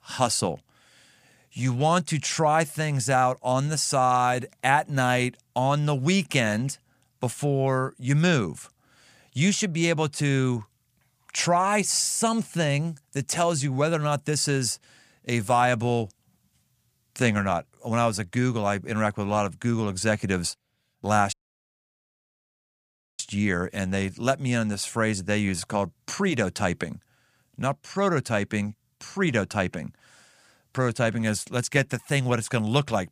hustle. You want to try things out on the side at night, on the weekend before you move. You should be able to try something that tells you whether or not this is a viable thing or not. When I was at Google, I interacted with a lot of Google executives last year and they let me in on this phrase that they use it's called pretotyping, not prototyping, pretotyping. Prototyping is let's get the thing what it's going to look